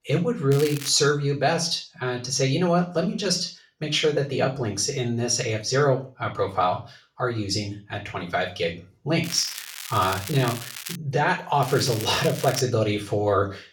it would really serve you best uh, to say, you know what, let me just make sure that the uplinks in this AF0 uh, profile are using uh, 25 gig links. Uh, now that offers a lot of flexibility for